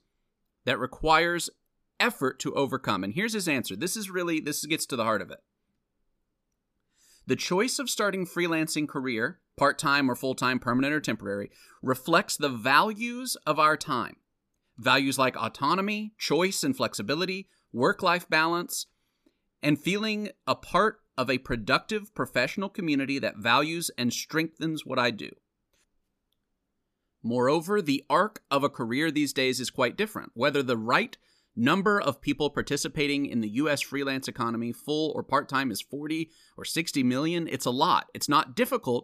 that requires effort to overcome and here's his answer this is really this gets to the heart of it the choice of starting freelancing career part-time or full-time permanent or temporary reflects the values of our time values like autonomy choice and flexibility work-life balance and feeling a part of a productive professional community that values and strengthens what I do. Moreover, the arc of a career these days is quite different. Whether the right number of people participating in the US freelance economy, full or part time, is 40 or 60 million, it's a lot. It's not